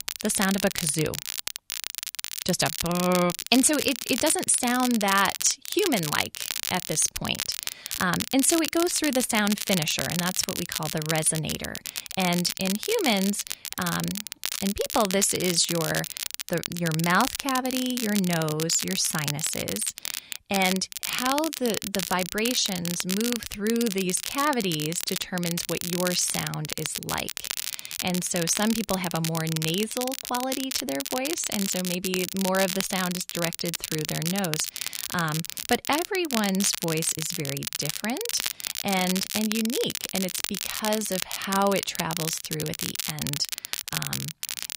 the sound of a kazoo. Just a and so it, it doesn't sound that human like at this point. Um, and so it goes through the sound finisher and that's what we call the resonator. And in humans and um, people, this is your the, your mouth cavity your nose your sinuses and how the the vibrations move through these cavities determines what your sound is like and so some people have a more nasal quality to their voice and so maybe more of the sound is directed through their nose um, but everyone's voice is very different and and unique and it's because of how it travels through at the end. Um,